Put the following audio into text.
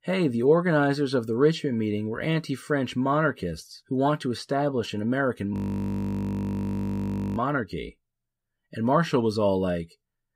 Hey, the organizers of the Richmond meeting were anti French monarchists who want to establish an American monarchy. And Marshall was all like,